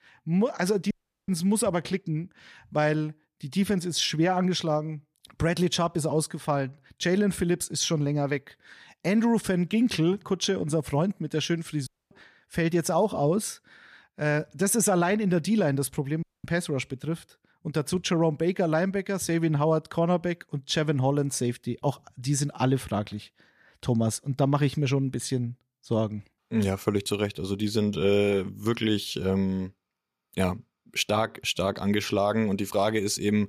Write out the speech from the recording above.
Mu- also diese Offense muss aber klicken, weil die Defense ist schwer angeschlagen, Bradley Chubb ist ausgefallen, Jalen Phillips ist schon länger weg, Andrew Van Ginkel, Kutsche, unser Freund mit der schönen Frisur, fällt jetzt auch aus. Das ist allein in der D-Line das Problem, den Pass Rush betrifft. Und dazu Jerome Baker, Linebacker, Savin Howard, Cornerback und Javon Holland, Safety. Auch die sind alle fraglich, Thomas. Und da mache ich mir schon ein bisschen Sorgen. Ja, völlig zu Recht. Also die sind äh, wirklich, ähm, ja stark stark angeschlagen und die Frage ist eben